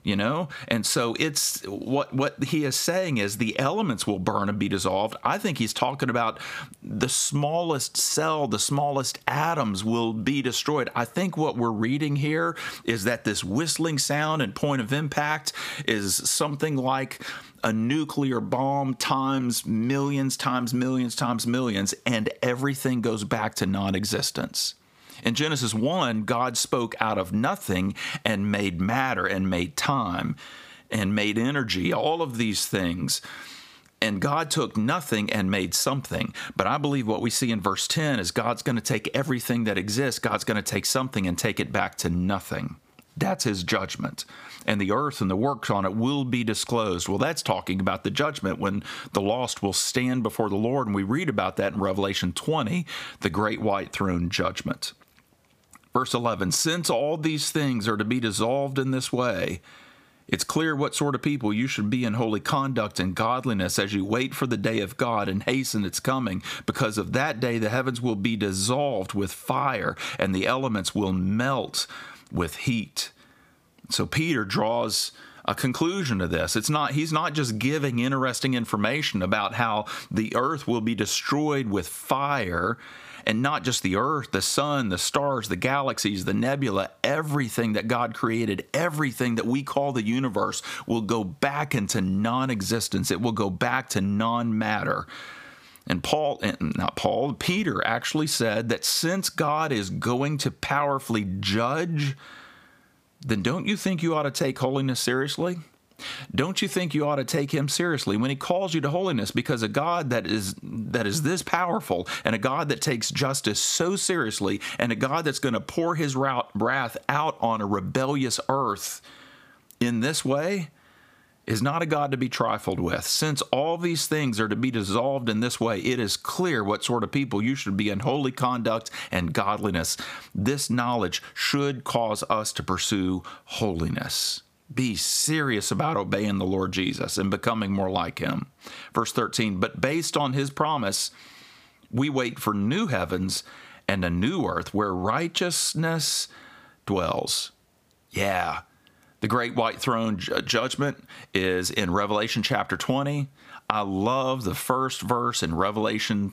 you know and so it's what what he is saying is the elements will burn and be dissolved i think he's talking about the smallest cell, the smallest atoms will be destroyed. I think what we're reading here is that this whistling sound and point of impact is something like a nuclear bomb times millions, times millions, times millions, and everything goes back to non existence. In Genesis 1, God spoke out of nothing and made matter and made time and made energy, all of these things. And God took nothing and made something. But I believe what we see in verse 10 is God's going to take everything that exists. God's going to take something and take it back to nothing. That's his judgment. And the earth and the works on it will be disclosed. Well, that's talking about the judgment when the lost will stand before the Lord. And we read about that in Revelation 20, the great white throne judgment. Verse 11 Since all these things are to be dissolved in this way, it's clear what sort of people you should be in holy conduct and godliness as you wait for the day of God and hasten its coming because of that day the heavens will be dissolved with fire and the elements will melt with heat. So Peter draws a conclusion to this. It's not he's not just giving interesting information about how the earth will be destroyed with fire and not just the earth, the sun, the stars, the galaxies, the nebula, everything that God created, everything that we call the universe will go back into non existence. It will go back to non matter. And Paul, not Paul, Peter actually said that since God is going to powerfully judge, then don't you think you ought to take holiness seriously? Don't you think you ought to take him seriously when he calls you to holiness because a God that is that is this powerful and a God that takes justice so seriously and a God that's going to pour his wrath out on a rebellious earth in this way is not a God to be trifled with. Since all these things are to be dissolved in this way, it is clear what sort of people you should be in holy conduct and godliness. This knowledge should cause us to pursue holiness. Be serious about obeying the Lord Jesus and becoming more like him. Verse 13, but based on his promise, we wait for new heavens and a new earth where righteousness dwells. Yeah. The great white throne judgment is in Revelation chapter 20. I love the first verse in Revelation